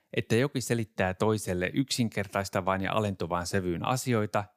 joku selittää toiselle yksinkertaistavaan ja alentuvaan sevyyn asioita,